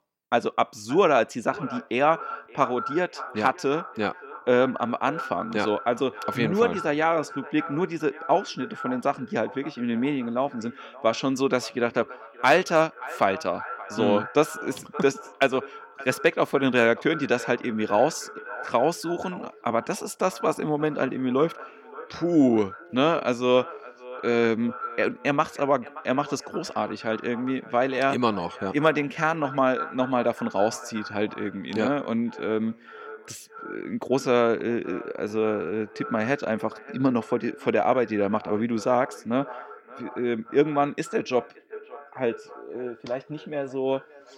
also absurder als die Sachen, die er parodiert ja. hatte. Ja. Ähm, am Anfang, so ja, also auf nur Fall. dieser Jahresrückblick, nur diese Ausschnitte von den Sachen, die halt wirklich in den Medien gelaufen sind, war schon so, dass ich gedacht habe, Alter, Falter. So, mhm. das ist das, also Respekt auch vor den Redakteuren, die das halt irgendwie raus raussuchen. Aber das ist das, was im Moment halt irgendwie läuft. Puh, ne? Also ähm, er, er macht es aber, er macht es großartig halt irgendwie, weil er immer noch ja. immer den Kern nochmal, noch mal davon rauszieht halt irgendwie ne? ja. und ähm, ist äh, ein großer, äh, also äh, tip My Head, einfach immer noch vor, die, vor der Arbeit, die da macht. Aber wie du sagst, ne? W- äh, irgendwann ist der Job halt äh, vielleicht nicht mehr so.